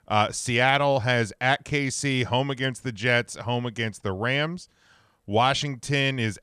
uh, Seattle has at KC, home against the Jets, home against the Rams, Washington is